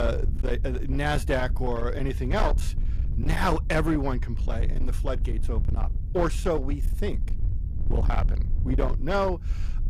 the, the uh, nasdaq or anything else now everyone can play and the floodgates open up or so we think will happen. We don't know.